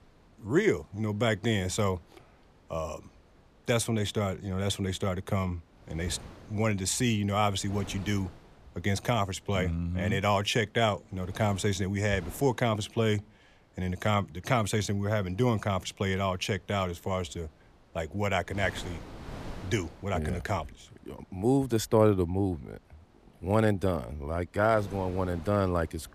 real. You know, back then. So um, that's when they start. You know, that's when they started to come, and they wanted to see. You know, obviously what you do. Against conference play, mm-hmm. and it all checked out. You know, the conversation that we had before conference play, and then the, com- the conversation we were having during conference play, it all checked out as far as to like what I can actually do, what I yeah. can accomplish. Yo, move the start of the movement. One and done. Like, guys going one and done like it's